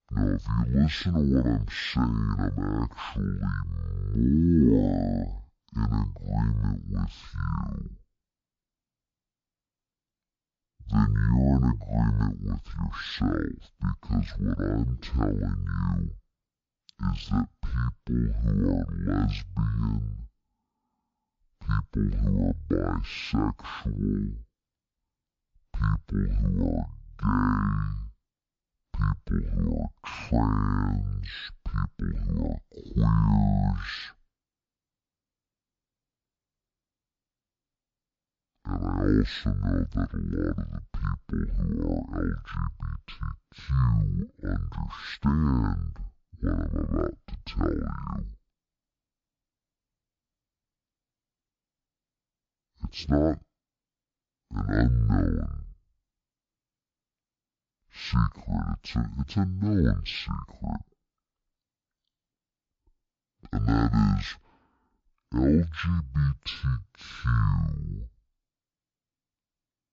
Now, if you listen to what I'm saying, I'm actually more in agreement with you. Then you're in agreement with yourself because what I'm telling you is that people who are lesbian, people who are bisexual, people who are gay, people who are trans, people who are queers, and I also know that a lot of the people who are LGBTQ understand what I'm about to tell you. It's not an unknown secret, it's a, it's a known secret. And that is LGBTQ.